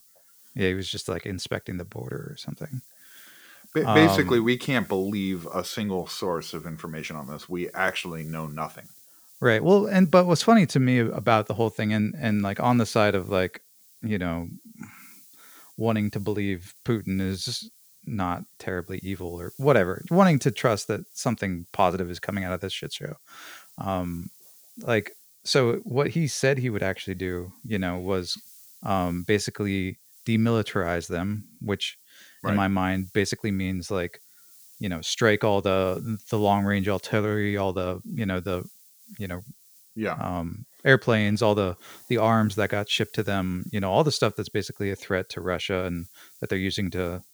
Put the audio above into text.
Yeah, he was just like inspecting the border or something. Basically, Um, we can't believe a single source of information on this. We actually know nothing. Right. Well, and but what's funny to me about the whole thing, and and like on the side of like you know, wanting to believe Putin is. not terribly evil or whatever wanting to trust that something positive is coming out of this shit show um like so what he said he would actually do you know was um basically demilitarize them which right. in my mind basically means like you know strike all the the long range artillery all the you know the you know yeah. Um. Airplanes, all the, the arms that got shipped to them, you know, all the stuff that's basically a threat to Russia and that they're using to,